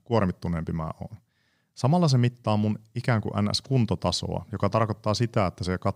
kuormittuneempi mä oon. Samalla se mittaa mun ikään kuin NS-kuntotasoa, joka tarkoittaa sitä, että se